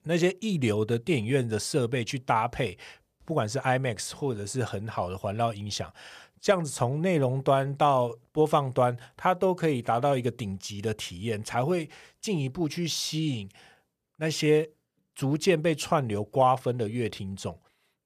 那些一流的电影院的设备去搭配。不管是 IMAX 或者是很好的环绕音响，这样子从内容端到播放端，它都可以达到一个顶级的体验，才会进一步去吸引那些逐渐被串流瓜分的乐听众